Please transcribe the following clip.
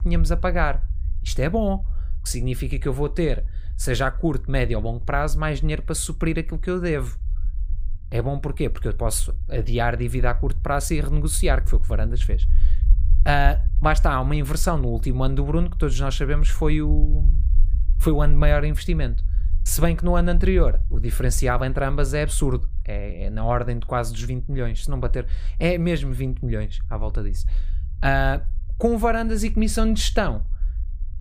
tínhamos a pagar. Isto é bom, o que significa que eu vou ter, seja a curto, médio ou longo prazo, mais dinheiro para suprir aquilo que eu devo. É bom porquê? Porque eu posso adiar dívida a curto prazo e renegociar, que foi o que Varandas fez. Lá uh, está, há uma inversão no último ano do Bruno, que todos nós sabemos foi o, foi o ano de maior investimento. Se bem que no ano anterior, o diferencial entre ambas é absurdo. É, é na ordem de quase dos 20 milhões, se não bater. É mesmo 20 milhões à volta disso. Uh, com Varandas e Comissão de Gestão,